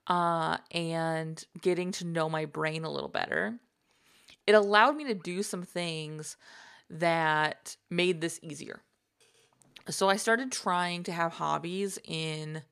uh, and getting to know my brain a little better, it allowed me to do some things that made this easier. So I started trying to have hobbies in,